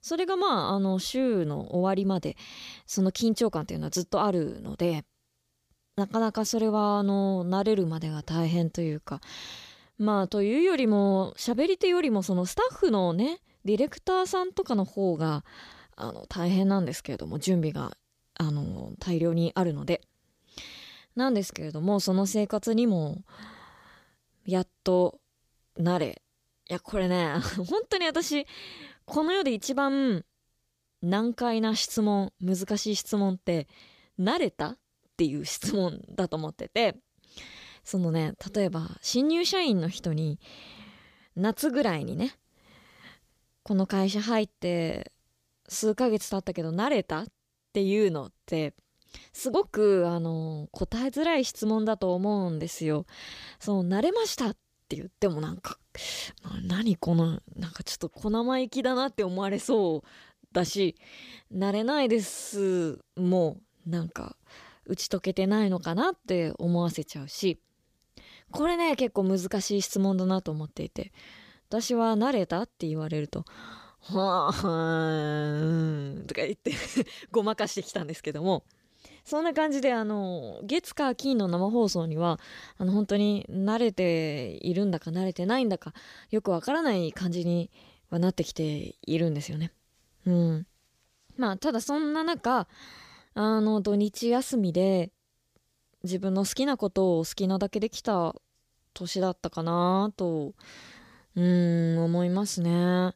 それがまああの週の終わりまでその緊張感っていうのはずっとあるのでなかなかそれはあの慣れるまでは大変というかまあというよりもしゃべり手よりもそのスタッフのねディレクターさんとかの方があの大変なんですけれども準備があの大量にあるのでなんですけれどもその生活にもやっと慣れいやこれね本当に私この世で一番難解な質問難しい質問って「慣れた?」っていう質問だと思っててそのね例えば新入社員の人に夏ぐらいにねこの会社入って数ヶ月経ったけど慣れたっていうのってすごくあの答えづらい質問だと思うんですよ。そ慣れましたって言っても何かな何このなんかちょっと小生意気だなって思われそうだし「慣れないです」もなんか打ち解けてないのかなって思わせちゃうしこれね結構難しい質問だなと思っていて。私は慣れたって言われるとはぁ とか言って ごまかしてきたんですけどもそんな感じであの月か金の生放送にはあの本当に慣れているんだか慣れてないんだかよくわからない感じにはなってきているんですよね、うんまあ、ただそんな中あの土日休みで自分の好きなことを好きなだけで来た年だったかなとうーん思いますね